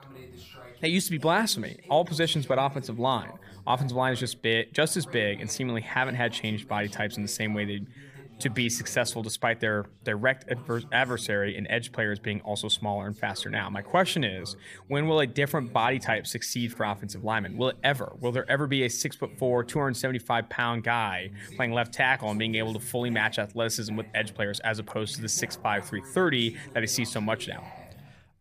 that used to be blasphemy. All positions, but offensive line. Offensive line is just bit, just as big and seemingly haven't had changed body types in the same way to be successful, despite their direct advers- adversary and edge players being also smaller and faster now. My question is when will a different body type succeed for offensive linemen? Will it ever? Will there ever be a 6'4, 275 pound guy playing left tackle and being able to fully match athleticism with edge players as opposed to the 6'5, 330 that I see so much now?